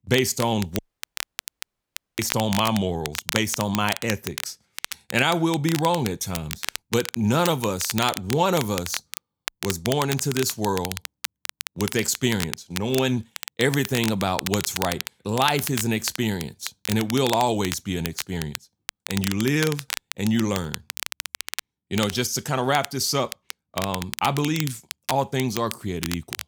based on what based on my morals, based on my ethics. And I will be wrong at times, but none of us, not one of us, was born into this world with experience, knowing everything about what's right. Life is an experience and it will always be an experience. And you live and you learn. You know, just to kind of wrap this up. Um, I believe all things are created equal.